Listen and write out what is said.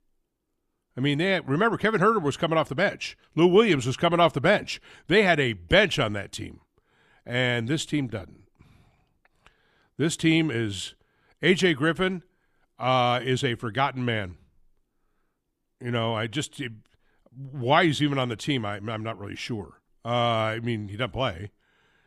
I mean, they had, remember Kevin Herter was coming off the bench. Lou Williams was coming off the bench. They had a bench on that team, and this team doesn't. This team is. AJ Griffin uh, is a forgotten man. You know, I just, why he's even on the team, I, I'm not really sure. Uh, I mean, he doesn't play uh,